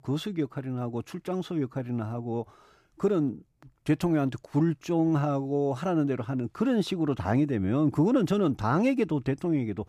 거수 역할이나 하고 출장소 역할이나 하고. 그런 대통령한테 굴종하고 하라는 대로 하는 그런 식으로 당이 되면 그거는 저는 당에게도 대통령에게도